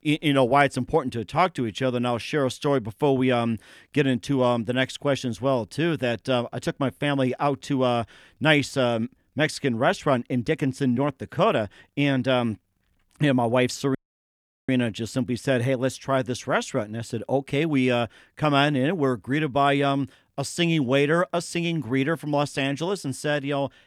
you know, why it's important to talk to each other. And I'll share a story before we um, get into um, the next question as well, too, that uh, I took my family out to a nice, uh, Mexican restaurant in Dickinson, North Dakota. And, um, you know, my wife Serena just simply said, Hey, let's try this restaurant. And I said, Okay, we, uh, come on in. We're greeted by, um, a singing waiter, a singing greeter from Los Angeles and said, you